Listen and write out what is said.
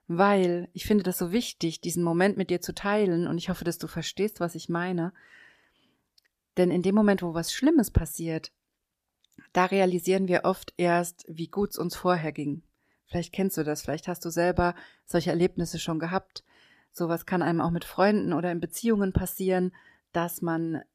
weil ich finde das so wichtig, diesen Moment mit dir zu teilen, und ich hoffe, dass du verstehst, was ich meine, denn in dem Moment, wo was Schlimmes passiert, da realisieren wir oft erst, wie gut es uns vorher ging. Vielleicht kennst du das, vielleicht hast du selber solche Erlebnisse schon gehabt. Sowas kann einem auch mit Freunden oder in Beziehungen passieren, dass man